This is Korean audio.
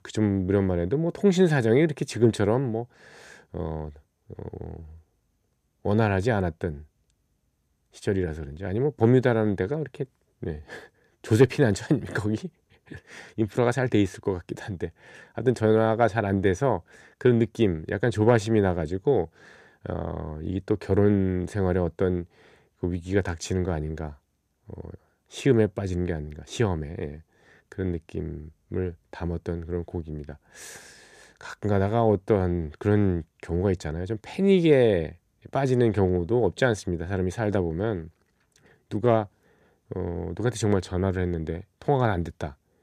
그좀 무렵만 해도 뭐 통신사정이 이렇게 지금처럼 뭐, 어, 어, 원활하지 않았던 시절이라서 그런지 아니면 버뮤다라는 데가 그렇게, 네, 조세핀 한전이 거기. 인프라가 잘돼 있을 것 같기도 한데 하여튼 전화가 잘안 돼서 그런 느낌 약간 조바심이 나가지고 어, 이게 또 결혼 생활에 어떤 위기가 닥치는 거 아닌가 어, 시험에 빠지는 게 아닌가 시험에 그런 느낌을 담았던 그런 곡입니다 가끔가다가 어떤 그런 경우가 있잖아요 좀 패닉에 빠지는 경우도 없지 않습니다 사람이 살다 보면 누가 어, 누가한테 정말 전화를 했는데 통화가 안 됐다